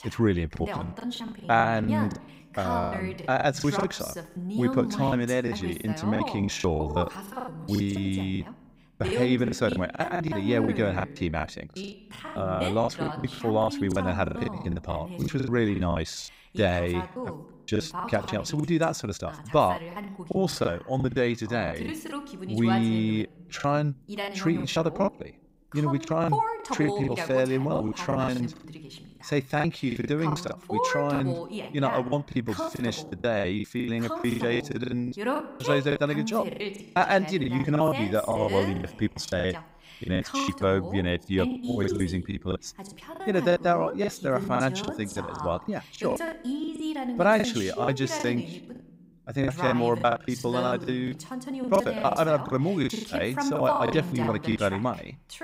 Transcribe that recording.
It's really important. And, um, and so we focus on it. We put time and energy into making sure that we behave in a certain way. And, and you know, yeah, we go and have team outings. Uh, last week, week before last, we went and had a picnic in the park, which was a really nice day of just catching up. So we do that sort of stuff. But also on the day-to-day, we try and, Treat each other properly. You know, we try and treat people fairly and well. We try and say thank you for doing stuff. We try and, you know, I want people to finish the day feeling appreciated and as though they've done a good job. And you know, you can argue that, oh well, you know, if people stay, it you know, it's cheaper. You know, if you're always losing people, it's, you know, that there, there are yes, there are financial things in it as well. Yeah, sure. But actually, I just think, I think I care more about people than I do. Profit. I, I mean, I've got a mortgage to pay, so I, I definitely want to keep earning money.